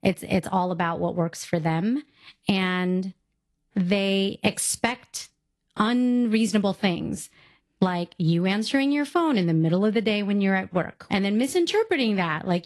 it's it's all about what works for them and they expect unreasonable things like you answering your phone in the middle of the day when you're at work and then misinterpreting that